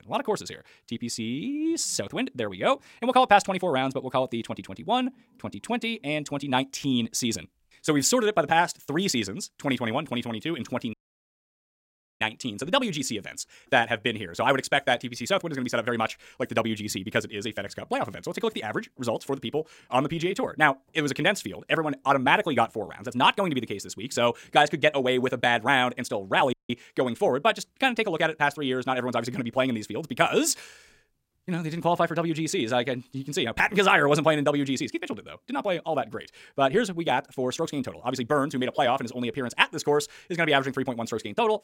A lot of courses here. TPC Southwind. There we go. And we'll call it past 24 rounds, but we'll call it the 2021. 2020 and 2019 season. So we've sorted it by the past three seasons 2021, 2022, and 2019. So the WGC events that have been here. So I would expect that TPC Southwind is going to be set up very much like the WGC because it is a FedEx Cup playoff event. So let's take a look at the average results for the people on the PGA Tour. Now, it was a condensed field. Everyone automatically got four rounds. That's not going to be the case this week. So, guys could get away with a bad round and still rally going forward. But just kind of take a look at it past three years. Not everyone's obviously going to be playing in these fields because. You know, they didn't qualify for WGCs. I can, you can see how Pat and Kezire wasn't playing in WGCs. Keith Mitchell did though. Did not play all that great. But here's what we got for strokes gain total. Obviously, Burns, who made a playoff and his only appearance at this course, is gonna be averaging three point one strokes gain total